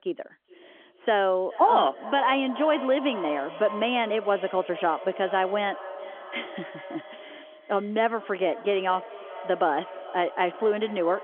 either. So, oh. um, but I enjoyed living there. But man, it was a culture shock because I went, I'll never forget getting off the bus. I, I flew into